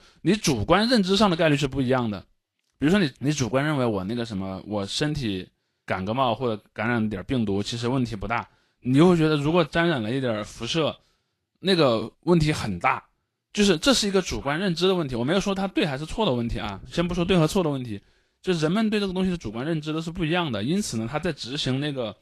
你主观认知上的概率是不一样的。比如说，你你主观认为我那个什么，我身体感个冒或者感染点病毒，其实问题不大。你又会觉得，如果沾染了一点辐射，那个问题很大。就是这是一个主观认知的问题，我没有说他对还是错的问题啊。先不说对和错的问题，就是人们对这个东西的主观认知都是不一样的。因此呢，他在执行那个